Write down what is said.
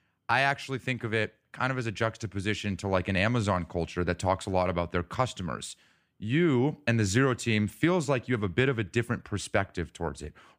i actually think of it kind of as a juxtaposition to like an amazon culture that talks a lot about their customers you and the zero team feels like you have a bit of a different perspective towards it